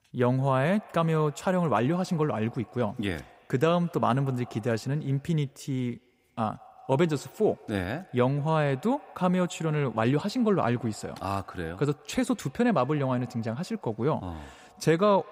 영화의 카메오 촬영을 완료하신 걸로 알고 있고요. 예. 그다음 또 많은 분들이 기대하시는 인피니티 아 어벤져스 4 네. 영화에도 카메오 출연을 완료하신 걸로 알고 있어요. 아 그래요? 그래서 최소 두 편의 마블 영화에는 등장하실 거고요. 어. 제가